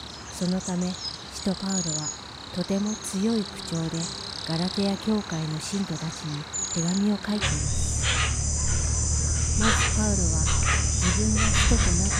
そのため、使徒パウロはとても強い口調でガラテヤア教会の信徒たちに手紙を書いています。まずパウロは自分が使徒とな